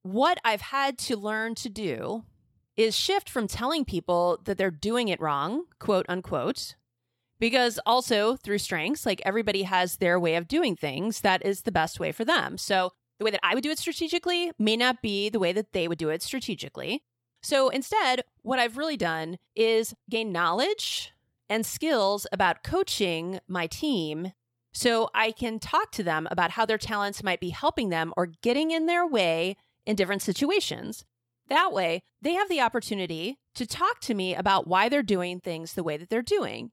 what I've had to learn to do is shift from telling people that they're doing it wrong, quote unquote. Because also through strengths, like everybody has their way of doing things that is the best way for them. So, the way that I would do it strategically may not be the way that they would do it strategically. So, instead, what I've really done is gain knowledge and skills about coaching my team so I can talk to them about how their talents might be helping them or getting in their way in different situations. That way, they have the opportunity to talk to me about why they're doing things the way that they're doing.